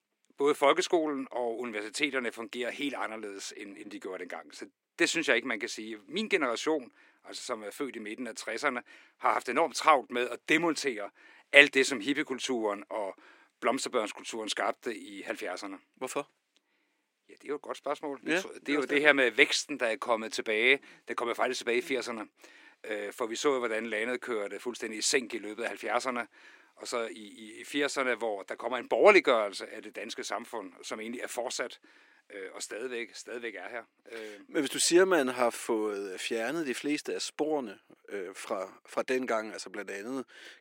både folkeskolen og universiteterne fungerer helt anderledes, end de gjorde dengang Så det synes jeg ikke, man kan sige Min generation, altså som er født i midten af 60'erne, har haft enormt travlt med at demontere alt det, som hippiekulturen og blomsterbørnskulturen skabte i 70'erne Hvorfor? Ja, det er jo et godt spørgsmål. Ja, det, er det er jo det stadig. her med væksten der er kommet tilbage. Der kommer faktisk tilbage i 80'erne, for vi så hvordan landet kørte fuldstændig i sænk i løbet af 70'erne, og så i 80'erne, hvor der kommer en borgerliggørelse af det danske samfund, som egentlig er fortsat og stadigvæk, stadigvæk er her. Men hvis du siger, at man har fået fjernet de fleste af sporene fra fra dengang, altså blandt andet